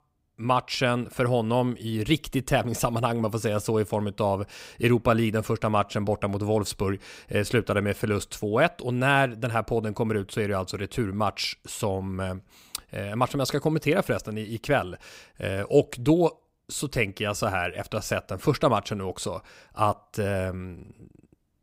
matchen för honom i riktigt tävlingssammanhang, man får säga så, i form av Europa League, den första matchen borta mot Wolfsburg, slutade med förlust 2-1. Och när den här podden kommer ut så är det alltså returmatch som en match som jag ska kommentera förresten ikväll. I eh, och då så tänker jag så här, efter att ha sett den första matchen nu också, att